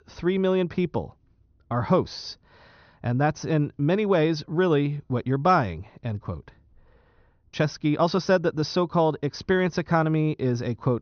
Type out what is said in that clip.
three million people, our hosts. And that's in many ways really what you're buying, end quote. Chesky also said that the so-called experience economy is a